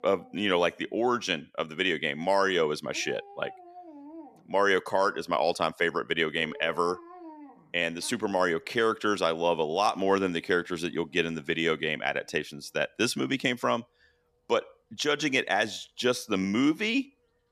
of you know like the origin of the video game Mario is my shit like Mario Kart is my all-time favorite video game ever and the Super Mario characters I love a lot more than the characters that you'll get in the video game adaptations that this movie came from but judging it as just the movie